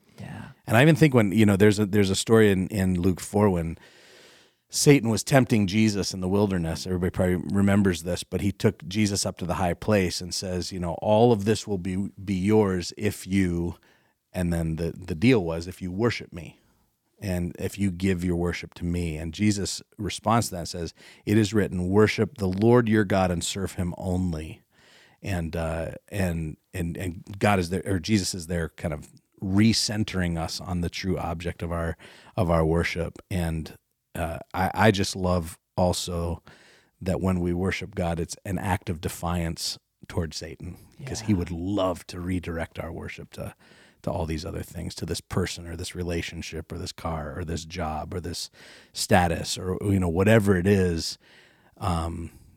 Yeah. And I even think when, you know, there's a there's a story in, in Luke four when Satan was tempting Jesus in the wilderness. Everybody probably remembers this, but he took Jesus up to the high place and says, you know, all of this will be be yours if you and then the, the deal was if you worship me and if you give your worship to me. And Jesus responds to that says, It is written, Worship the Lord your God and serve him only. And uh, and and and God is there, or Jesus is there, kind of recentering us on the true object of our of our worship. And uh, I, I just love also that when we worship God, it's an act of defiance towards Satan because yeah. he would love to redirect our worship to to all these other things, to this person or this relationship or this car or this job or this status or you know whatever it is. Um,